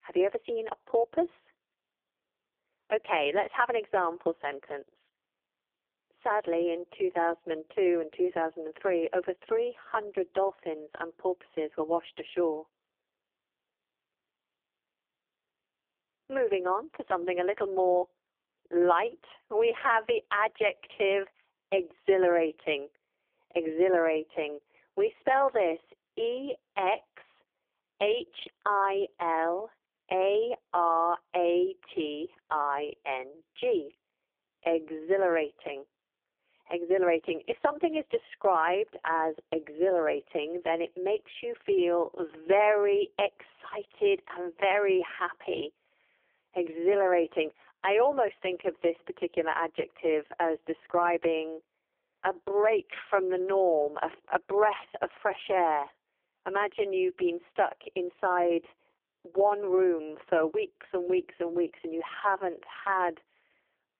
Have you ever seen a porpoise? Okay, let's have an example sentence. Sadly, in 2002 and 2003, over 300 dolphins and porpoises were washed ashore. Moving on to something a little more light, we have the adjective exhilarating. Exhilarating. We spell this E X H I L A R A T I N G. Exhilarating. exhilarating. Exhilarating. If something is described as exhilarating, then it makes you feel very excited and very happy. Exhilarating. I almost think of this particular adjective as describing a break from the norm, a, a breath of fresh air. Imagine you've been stuck inside one room for weeks and weeks and weeks and you haven't had.